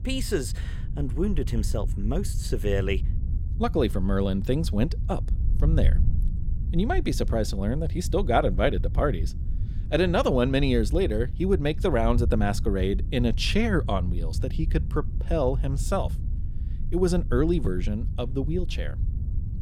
pieces, and wounded himself most severely. Luckily for Merlin, things went up from there. And you might be surprised to learn that he still got invited to parties. At another one, many years later, he would make the rounds at the masquerade in a chair on wheels that he could propel himself. It was an early version of the wheelchair.